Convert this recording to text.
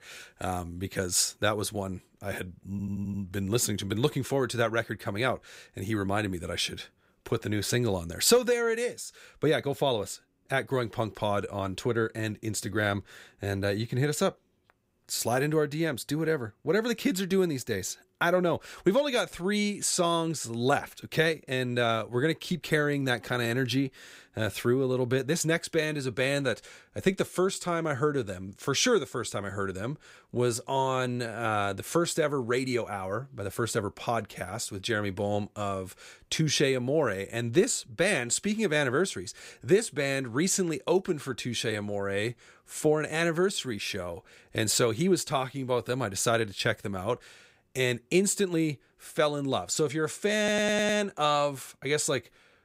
um, because that was one I had been listening to, been looking forward to that record coming out, and he reminded me that I should put the new single on there. So there it is. But yeah, go follow us at Growing Punk Pod on Twitter and Instagram, and uh, you can hit us up, slide into our DMs, do whatever, whatever the kids are doing these days. I don't know. We've only got three songs left, okay? And uh, we're gonna keep carrying that kind of energy uh, through a little bit. This next band is a band that I think the first time I heard of them, for sure the first time I heard of them, was on uh, the first ever radio hour by the first ever podcast with Jeremy Bohm of Touche Amore. And this band, speaking of anniversaries, this band recently opened for Touche Amore for an anniversary show. And so he was talking about them. I decided to check them out. And instantly fell in love. So, if you're a fan of, I guess, like